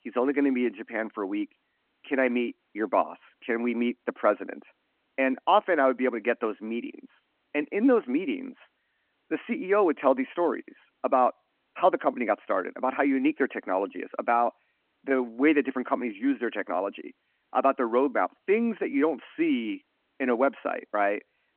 he's only going to be in Japan for a week. Can I meet your boss? Can we meet the president? And often I would be able to get those meetings. And in those meetings, the CEO would tell these stories about how the company got started, about how unique their technology is, about the way that different companies use their technology. About the roadmap, things that you don't see in a website, right?